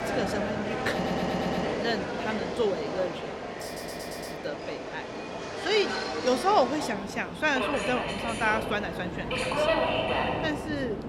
这个社会上去肯认他们作为一个人值得被爱。所以有时候我会想想，虽然说我们在网络上大家酸来酸去很开心呢、啊，但是